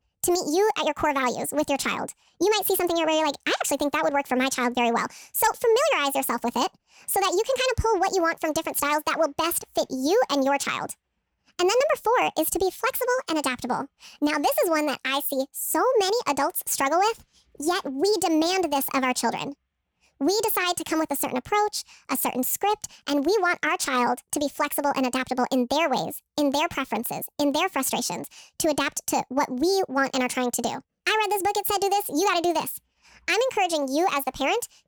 to meet you at your core values with your child you might see something here where you're like i actually think that would work for my child very well so familiarize yourself with it so, that you can kind of pull what you want from different styles that will best fit you and your child. And then, number four is to be flexible and adaptable. Now, this is one that I see so many adults struggle with, yet, we demand this of our children. We decide to come with a certain approach, a certain script, and we want our child to be flexible and adaptable in their ways. In their preferences, in their frustrations, to adapt to what we want and are trying to do. I read this book, it said, Do this, you gotta do this. I'm encouraging you as the parent